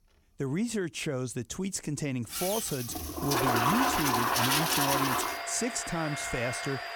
The research shows that tweets containing falsehoods will be retweeted and reach an audience six times faster